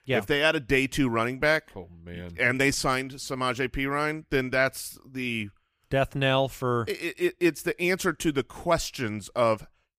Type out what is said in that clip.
Yeah. If they add a day two running back. Oh, man. And they signed P Pirine, then that's the... Death knell for... It, it, it's the answer to the questions of